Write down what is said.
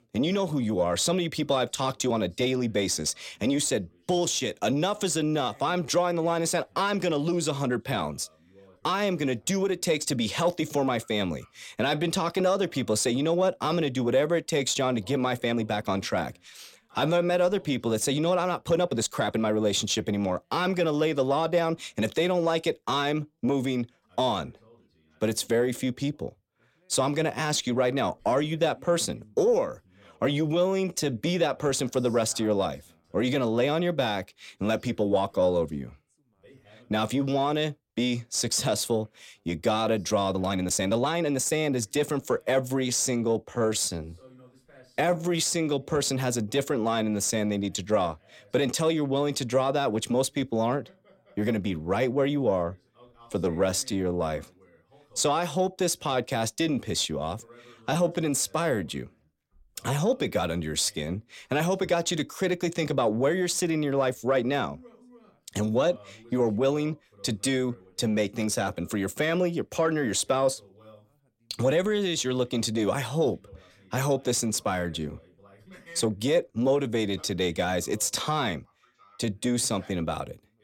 and you know who you are. Some of you people I've talked to on a daily basis, and you said, bullshit, enough is enough. I'm drawing the line in the sand, I'm gonna lose 100 pounds. I am going to do what it takes to be healthy for my family. And I've been talking to other people say, you know what? I'm going to do whatever it takes, John, to get my family back on track. I've met other people that say, you know what? I'm not putting up with this crap in my relationship anymore. I'm going to lay the law down. And if they don't like it, I'm moving on. But it's very few people. So I'm going to ask you right now are you that person? Or are you willing to be that person for the rest of your life? Or are you going to lay on your back and let people walk all over you? Now, if you want to. Be successful. You gotta draw the line in the sand. The line in the sand is different for every single person. Every single person has a different line in the sand they need to draw. But until you're willing to draw that, which most people aren't, you're gonna be right where you are for the rest of your life. So I hope this podcast didn't piss you off. I hope it inspired you. I hope it got under your skin. And I hope it got you to critically think about where you're sitting in your life right now and what you are willing to do to make things happen for your family, your partner, your spouse, whatever it is you're looking to do. I hope I hope this inspired you. So get motivated today, guys. It's time to do something about it.